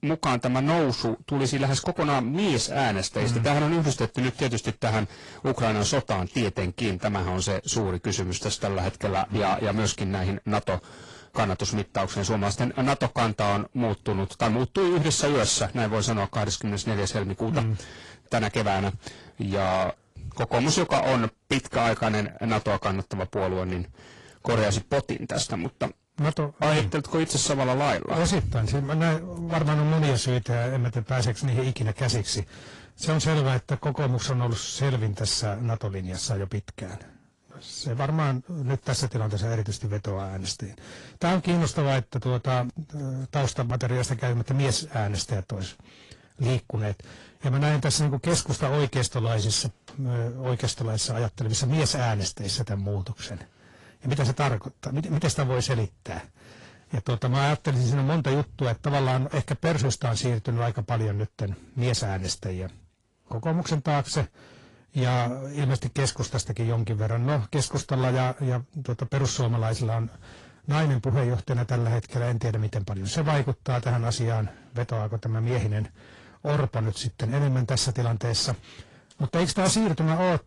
mukaan tämä nousu tulisi lähes kokonaan miesäänestäjistä. Mm. Tähän on yhdistetty nyt tietysti tähän Ukrainan sotaan tietenkin. Tämähän on se suuri kysymys tässä tällä hetkellä mm. ja, ja myöskin näihin nato Kannatusmittauksen Suomalaisten NATO-kanta on muuttunut, tai muuttui yhdessä yössä, näin voi sanoa, 24. helmikuuta mm. tänä keväänä, ja kokoomus, joka on pitkäaikainen NATOa kannattava puolue, niin korjaisi potin tästä, mutta Nato, ajatteletko niin. itse samalla lailla? Osittain. Siis mä näen, varmaan on monia syitä, ja en tiedä, pääseekö niihin ikinä käsiksi. Se on selvää, että kokoomuksen on ollut selvin tässä NATO-linjassa jo pitkään se varmaan nyt tässä tilanteessa erityisesti vetoaa äänestäjiin. Tämä on kiinnostavaa, että tuota, taustamateriaalista käymättä miesäänestäjät olisi liikkuneet. Ja mä näen tässä niin kuin keskusta oikeistolaisissa, oikeistolaisissa ajattelemissa miesäänestäjissä tämän muutoksen. Ja mitä se tarkoittaa? Miten sitä voi selittää? Ja tuota, mä ajattelin, siinä on monta juttua, että tavallaan ehkä persuista on siirtynyt aika paljon nyt miesäänestäjiä kokoomuksen taakse. Ja ilmeisesti keskustastakin jonkin verran No keskustalla ja, ja tuota, perussuomalaisilla on nainen puheenjohtajana tällä hetkellä, en tiedä miten paljon se vaikuttaa tähän asiaan, vetoaako tämä miehinen orpo nyt sitten enemmän tässä tilanteessa. Mutta eikö tämä siirtymä